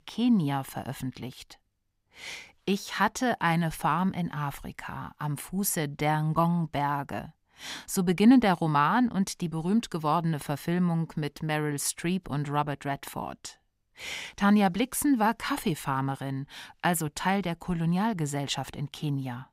Kenia veröffentlicht. Ich hatte eine Farm in Afrika, am Fuße der Ngong-Berge. So beginnen der Roman und die berühmt gewordene Verfilmung mit Meryl Streep und Robert Redford. Tanja Blixen war Kaffeefarmerin, also Teil der Kolonialgesellschaft in Kenia.